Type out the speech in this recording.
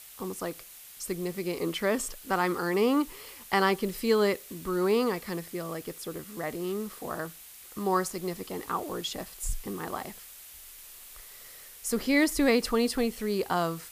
almost like significant interest that I'm earning. And I can feel it brewing. I kind of feel like it's sort of readying for more significant outward shifts in my life. So, here's to a 2023 of